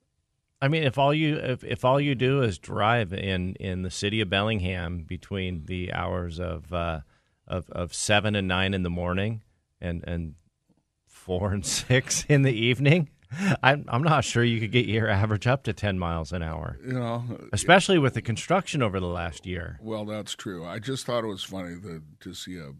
I mean if all you if, if all you do is drive in, in the city of Bellingham between the hours of uh, of, of seven and nine in the morning and, and four and six in the evening. I'm I'm not sure you could get your average up to 10 miles an hour. You know, especially with the construction over the last year. Well, that's true. I just thought it was funny the, to see an